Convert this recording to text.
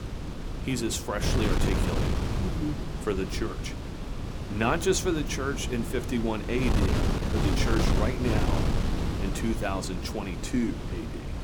He's just freshly articulating it mm-hmm. for the church. Not just for the church in fifty-one A.D., but the church right now in two thousand twenty two A. D.